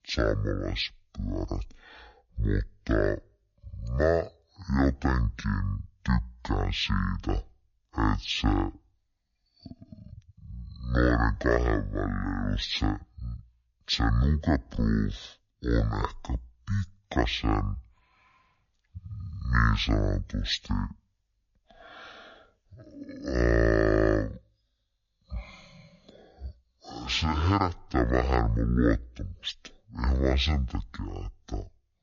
samanlaiset pyörät, mutta mä jotenkin tykkään siitä, että noiden kahden välillä just se, se nukeproof on ehkä pikkasen niin sanotusti uh, se herättää vähän luottamusta. Ihan vaan sen takia, että